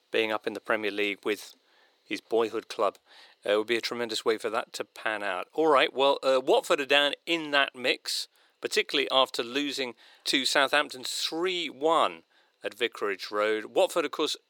being up in the Premier League with his boyhood club. Uh, it would be a tremendous way for that to pan out. All right, well, uh, Watford are down in that mix, particularly after losing to Southampton 3 1 at Vicarage Road. Watford, of course,